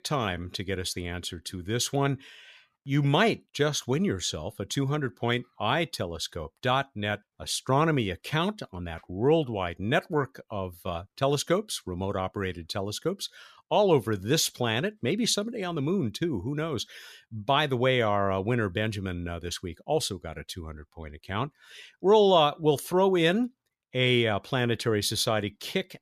time to get us the answer to this one. You might just win yourself a 200 point iTelescope.net astronomy account on that worldwide network of uh, telescopes, remote operated telescopes, all over this planet. Maybe somebody on the moon, too. Who knows? By the way, our uh, winner, Benjamin, uh, this week also got a 200 point account. We'll uh, We'll throw in. A uh, planetary society kick